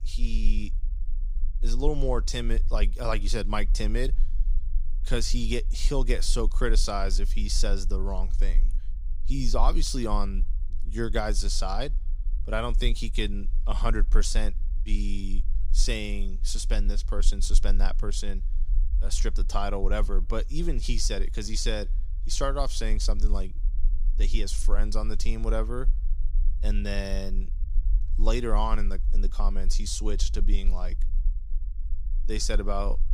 he is a little more timid like like you said mike timid cuz he get he'll get so criticized if he says the wrong thing. He's obviously on your guys' side, but I don't think he can 100% be saying suspend this person, suspend that person, uh, strip the title whatever, but even he said it cuz he said he started off saying something like that he has friends on the team whatever, and then later on in the in the comments he switched to being like they said about